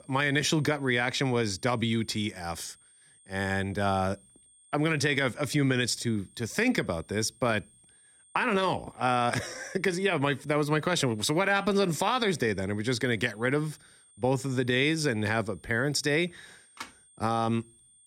my initial gut reaction was WTF, and uh, I'm going to take a, a few minutes to to think about this, but. I don't know, because uh, yeah, my, that was my question. So, what happens on Father's Day then? Are we just going to get rid of both of the days and have a Parents' Day? Um,